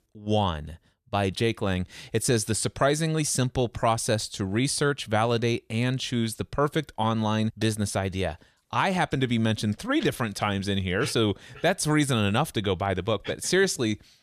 1 by Jake Lang. It says the surprisingly simple process to research, validate, and choose the perfect online business idea. I happen to be mentioned three different times in here, so that's reason enough to go buy the book, but seriously,